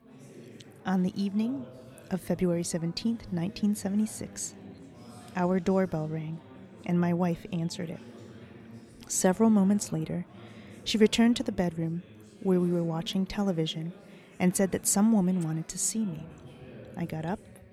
On the evening of February 17th, 1976, our doorbell rang and my wife answered it. Several moments later, she returned to the bedroom where we were watching television and said that some woman wanted to see me. I got up.